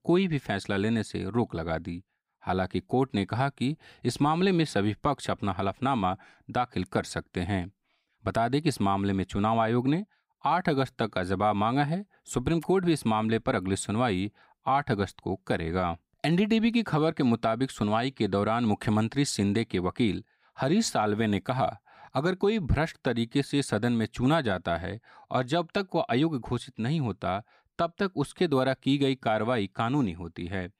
कोई भी फैसला लेने से रोक लगा दी हालांकि कोर्ट ने कहा कि इस मामले में सभी पक्ष अपना हलफनामा दाखिल कर सकते हैं बता दें कि इस मामले में चुनाव आयोग ने 8 अगस्त तक का जवाब मांगा है सुप्रीम कोर्ट भी इस मामले पर अगली सुनवाई 8 अगस्त को करेगा एनडीटीवी की खबर के मुताबिक सुनवाई के दौरान मुख्यमंत्री शिंदे के वकील हरीश सालवे ने कहा अगर कोई भ्रष्ट तरीके से सदन में चुना जाता है और जब तक वो आयोग घोषित नहीं होता तब तक उसके द्वारा की गई कार्रवाई कानूनी होती है